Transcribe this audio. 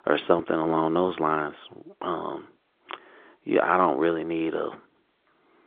or something along those lines, um, Yeah, I don't really need a